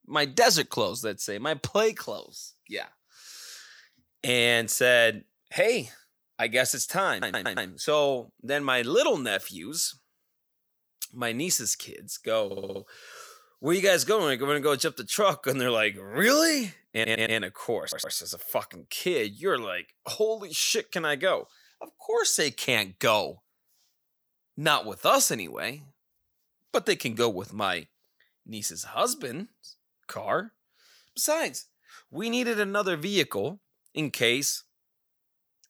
my desert clothes let's say my play clothes yeah and said hey i guess it's time so then my little nephews my niece's kids go where are you guys going i'm gonna go jump the truck and they're like really and of course as a fucking kid you're like holy shit can i go of course they can't go not with us anyway but they can go with my niece's husband's car Besides, we needed another vehicle in case